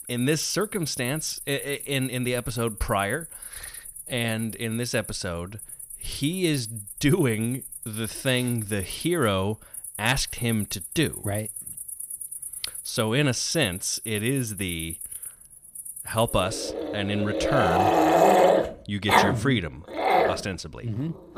in this circumstance in in the episode prior and in this episode he is doing the thing the hero asked him to do right so in a sense it is the help us and in return you get your mm-hmm. freedom ostensibly